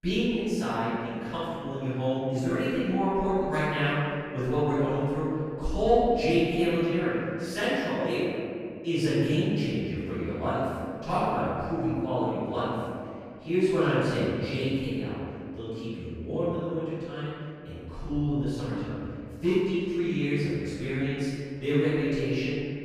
being inside, being comfortable in your home, is there anything more important right now with what we're going through? Call JKL Engineering. Central Air is a game changer for your life. Talk about improving quality of life. Here's what I'm saying JKL, they'll keep you warm in the wintertime and cool in the summertime. 53 years of experience, their reputation,